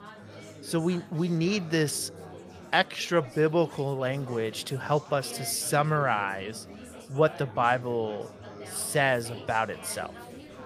so we we need this extra biblical language to help us to summarize what the bible says about itself